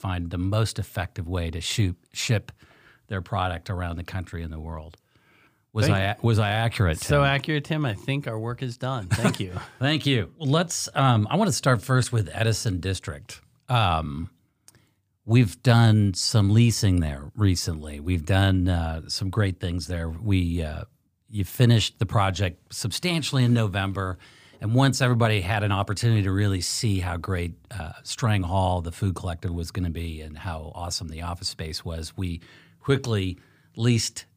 the most effective way to shoot, ship their product around the country and the world. Was I was I accurate? Tim? So accurate, Tim. I think our work is done. Thank you. Thank you. Well, let's. Um, I want to start first with Edison District. Um, We've done some leasing there recently. We've done uh, some great things there. We uh, you finished the project substantially in November, and once everybody had an opportunity to really see how great uh, Strang Hall, the Food Collective, was going to be, and how awesome the office space was, we quickly leased